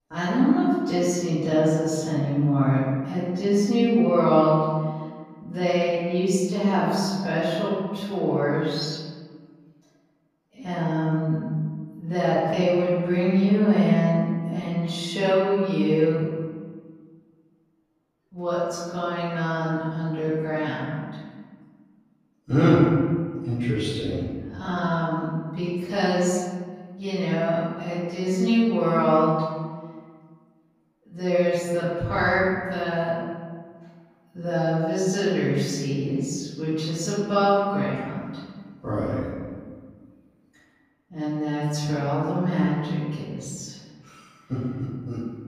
I don't know if Disney does this anymore. At Disney World, they used to have special tours um, that they would bring you in and show you what's going on underground. Hmm. Interesting. Um, because you know, at Disney World, there's the part the the visitor sees, which is above ground. Right. And that's where all the magic is.